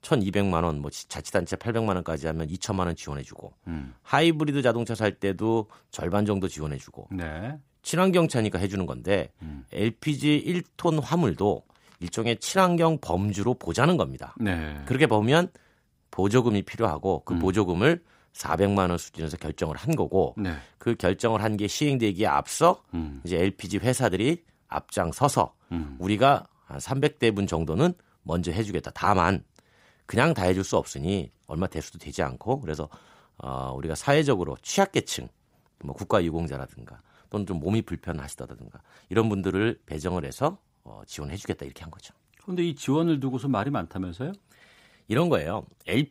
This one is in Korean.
1200만 원, 뭐 자치단체 800만 원까지 하면 2000만 원 지원해주고, 음. 하이브리드 자동차 살 때도 절반 정도 지원해주고, 네. 친환경 차니까 해주는 건데, 음. LPG 1톤 화물도 일종의 친환경 범주로 보자는 겁니다. 네. 그렇게 보면 보조금이 필요하고, 그 음. 보조금을 400만 원 수준에서 결정을 한 거고, 네. 그 결정을 한게 시행되기 앞서, 이제 LPG 회사들이 앞장 서서, 우리가 한 300대 분 정도는 먼저 해주겠다. 다만, 그냥 다 해줄 수 없으니, 얼마 대수도 되지 않고, 그래서 우리가 사회적으로 취약계층, 국가 유공자라든가, 또는 좀 몸이 불편하시다든가, 이런 분들을 배정을 해서 지원해주겠다 이렇게 한 거죠. 근데 이 지원을 두고서 말이 많다면서요? 이런 거예요.